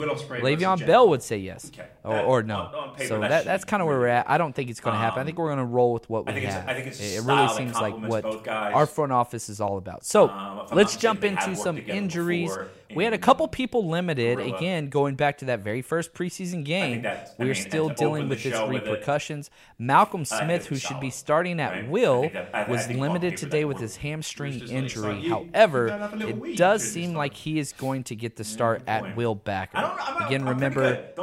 Le'Veon Bell would say yes or or no. So that that's kind of where we're at. I don't think it's going to happen. I think we're going to roll with what we have. It, it really seems like what our front office is all about. So let's jump into some injuries. We had a couple people limited. Again, going back to that very first preseason game. We are still dealing with its repercussions. Malcolm Smith, who should be starting at will. Was limited today with his hamstring injury. However, it does seem like he is going to get the start at will backer. Again, remember,